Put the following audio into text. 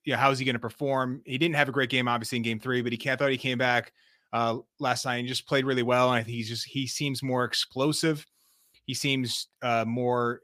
you know, how's he gonna perform? He didn't have a great game, obviously, in game three, but he can't thought he came back uh last night and just played really well. And I think he's just he seems more explosive. He seems uh, more,